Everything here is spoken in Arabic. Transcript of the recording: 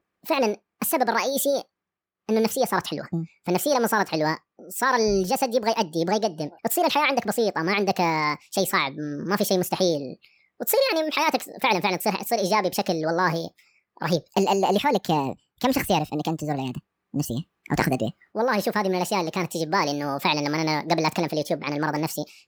فعلا السبب الرئيسي انه النفسيه صارت حلوه فالنفسيه لما صارت حلوه صار الجسد يبغى يادي يبغى يقدم تصير الحياه عندك بسيطه ما عندك شيء صعب ما في شيء مستحيل وتصير يعني حياتك فعلا فعلا تصير تصير ايجابي بشكل والله رهيب ال- ال- اللي حولك كم شخص يعرف انك انت تزور العياده النفسيه او تاخذ ادويه والله شوف هذه من الاشياء اللي كانت تجي ببالي انه فعلا لما انا قبل لا اتكلم في اليوتيوب عن المرض النفسي